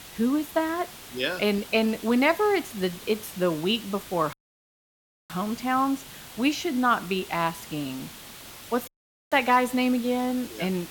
who is that yeah and and whenever it's the it's the week before hometowns we should not be asking what's that guy's name again yep. and